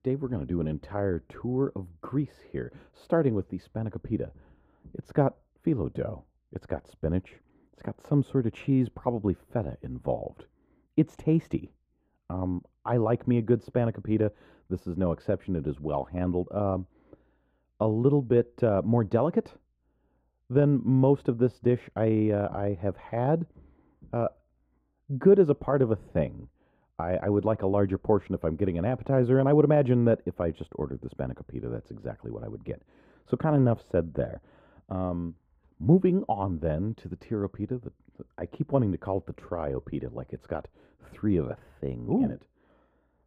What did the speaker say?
Dave we're gonna do an entire tour of Greece here starting with the spanakopita it's got phyllo dough it's got spinach it's got some sort of cheese probably feta involved it's tasty. Um, I like me a good spanakopita. This is no exception. It is well handled. Um, a little bit uh, more delicate than most of this dish I uh, I have had. Uh, good as a part of a thing. I, I would like a larger portion if I'm getting an appetizer. And I would imagine that if I just ordered the spanakopita, that's exactly what I would get. So kind of enough said there. Um, Moving on then to the that I keep wanting to call it the triopita, like it's got three of a thing Ooh. in it.